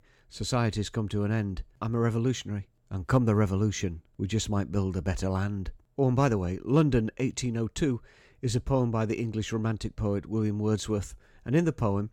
Society has come to an end. I'm a revolutionary, and come the revolution, we just might build a better land. Oh, and by the way, London eighteen oh two is a poem by the English romantic poet William Wordsworth, and in the poem